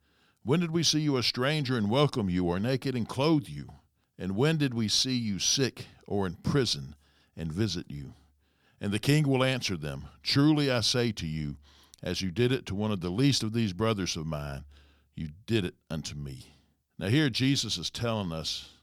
When did we see you a stranger, and welcome you, or naked, and clothe you? And when did we see you sick, or in prison, and visit you? And the king will answer them, Truly I say to you, as you did it to one of the least of these brothers of mine you did it unto me now here jesus is telling us